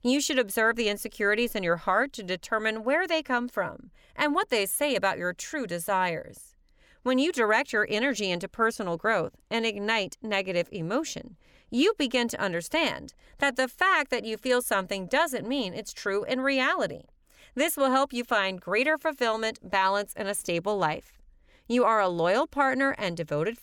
You should observe the insecurities in your heart to determine where they come from and what they say about your true desires. When you direct your energy into personal growth and ignite negative emotion, you begin to understand that the fact that you feel something doesn't mean it's true in reality. This will help you find greater fulfillment, balance, and a stable life. You are a loyal partner and devoted